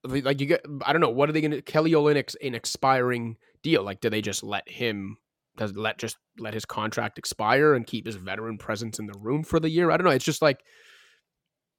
I, like you get, I don't know what are they gonna Kelly Olynyk's an expiring deal? Like, do they just let him does let just let his contract expire and keep his veteran presence in the room for the year? I don't know. It's just like